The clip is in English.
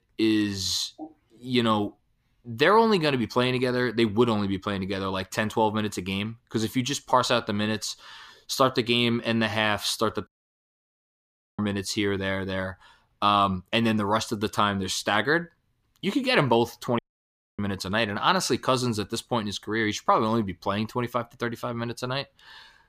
is, you know, they're only gonna be playing together. They would only be playing together like 10, 12 minutes a game. Because if you just parse out the minutes Start the game in the half, start the third four minutes here, there, there. Um, and then the rest of the time they're staggered. You could get them both twenty minutes a night. And honestly, cousins at this point in his career, he should probably only be playing twenty five to thirty-five minutes a night.